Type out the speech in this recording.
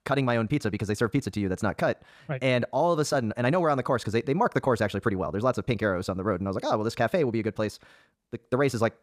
cutting my own pizza because they serve pizza to you that's not cut. Right. And all of a sudden, and I know we're on the course because they, they mark the course actually pretty well. There's lots of pink arrows on the road. And I was like, oh, well, this cafe will be a good place the The race is like